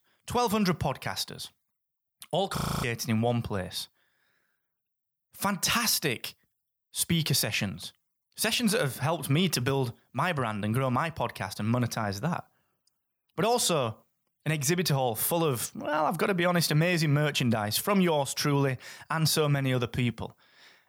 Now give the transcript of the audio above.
podcasters all congregating in one place fantastic speaker sessions Sessions that have helped me to build my brand and grow my podcast and monetize that. But also an exhibitor hall full of, well, I've got to be honest, amazing merchandise from yours truly and so many other people.